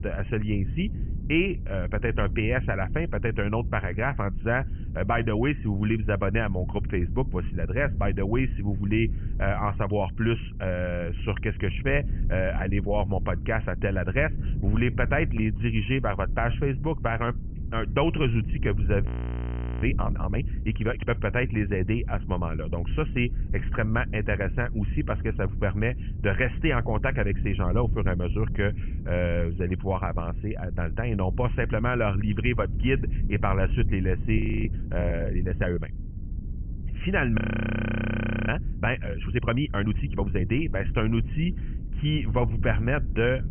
à ce lien-ci et euh, peut-être un PS à la fin, peut-être un autre paragraphe en disant euh, by the way si vous voulez vous abonner à mon groupe Facebook, voici l'adresse. By the way, si vous voulez euh, en savoir plus euh, sur qu'est-ce que je fais, euh, allez voir mon podcast à telle adresse. Vous voulez peut-être les diriger vers votre page Facebook vers un d'autres outils que vous avez en, en main et qui, va, qui peuvent peut-être les aider à ce moment-là. Donc, ça, c'est extrêmement intéressant aussi parce que ça vous permet de rester en contact avec ces gens-là au fur et à mesure que euh, vous allez pouvoir avancer dans le temps et non pas simplement leur livrer votre guide et par la suite les laisser, euh, les laisser à eux-mêmes. Finalement, ben, euh, je vous ai promis un outil qui va vous aider. Ben, c'est un outil qui va vous permettre de